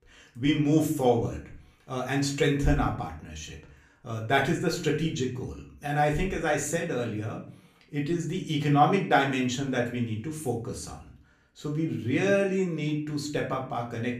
we move forward uh, and strengthen our partnership. Uh, that is the strategic goal. And I think, as I said earlier, it is the economic dimension that we need to focus on. So we really need to step up our